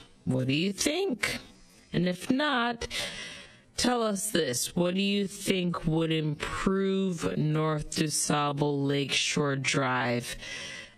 What do you think? And if not, tell us this what do you think would improve North DuSable Lakeshore Drive?